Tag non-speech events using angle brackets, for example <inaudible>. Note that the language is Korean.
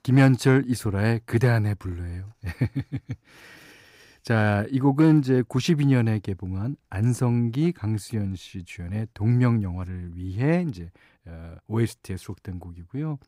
김현철, 이소라의 그대 안에불루요 <laughs> 자, 이 곡은 이제 92년에 개봉한 안성기, 강수연 씨 주연의 동명 영화를 위해 이제 OST에 수록된 곡이고요.